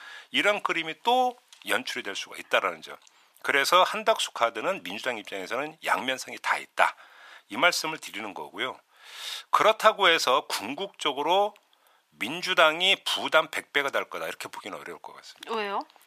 음. 이런 그림이 또 연출이 될 수가 있다라는 점 그래서 한닥수 카드는 민주당 입장에서는 양면성이 다 있다 이 말씀을 드리는 거고요 그렇다고 해서 궁극적으로 민주당이 부담 100배가 될 거다 이렇게 보기는 어려울 것 같습니다. 왜요?